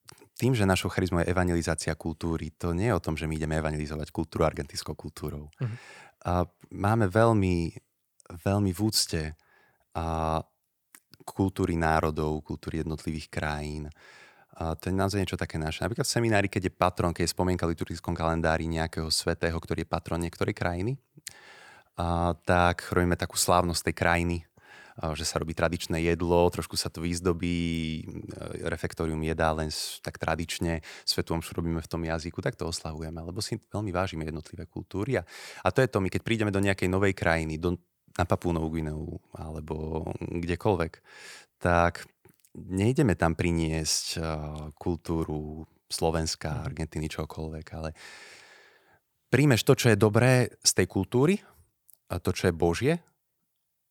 tým, že našou charizmou je evangelizácia kultúry, to nie je o tom, že my ideme evangelizovať kultúru argentinskou kultúrou. Mm-hmm. Uh, máme veľmi veľmi v úcte a kultúry národov, kultúry jednotlivých krajín. A to je naozaj niečo také naše. Napríklad v seminári, keď je patron, keď je spomienka v liturgickom kalendári nejakého svetého, ktorý je patron niektorej krajiny, a tak robíme takú slávnosť tej krajiny, že sa robí tradičné jedlo, trošku sa to vyzdobí, refektórium jedá len tak tradične, svetom, čo robíme v tom jazyku, tak to oslavujeme, lebo si veľmi vážime jednotlivé kultúry. A, a to je to, my keď prídeme do nejakej novej krajiny, do na Papúnovu, Ginevu, alebo kdekoľvek, tak nejdeme tam priniesť uh, kultúru Slovenska, Argentíny, čokoľvek, ale príjmeš to, čo je dobré z tej kultúry, a to, čo je božie,